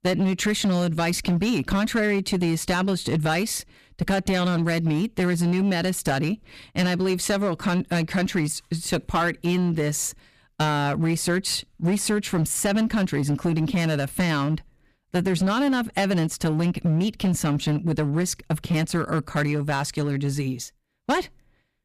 that nutritional advice can be. Contrary to the established advice to cut down on red meat, there is a new meta study, and I believe several con- uh, countries took part in this uh, research. Research from seven countries, including Canada, found that there's not enough evidence to link meat consumption with a risk of cancer or cardiovascular disease. What?